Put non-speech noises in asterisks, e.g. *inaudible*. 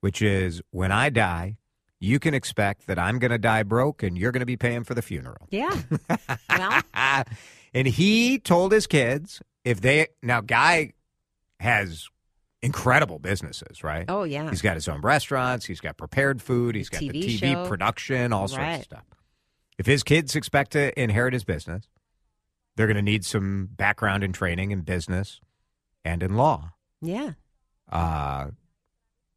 Which is when I die, you can expect that I'm gonna die broke and you're gonna be paying for the funeral. Yeah. *laughs* well. And he told his kids if they now guy has incredible businesses, right? Oh yeah. He's got his own restaurants, he's got prepared food, he's the got TV the T V production, all right. sorts of stuff. If his kids expect to inherit his business, they're gonna need some background in training in business and in law. Yeah. Uh